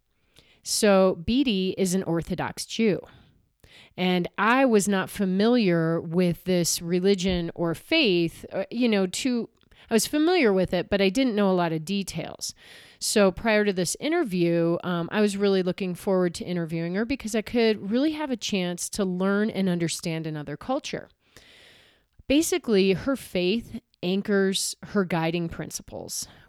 So, Beatty is an Orthodox Jew. And I was not familiar with this religion or faith, you know, to. I was familiar with it, but I didn't know a lot of details. So, prior to this interview, um, I was really looking forward to interviewing her because I could really have a chance to learn and understand another culture. Basically, her faith anchors her guiding principles,